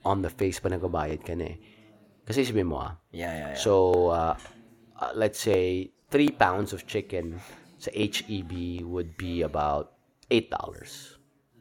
on the face when I go buy it can yeah so uh, uh, let's say three pounds of chicken so hEB would be about eight dollars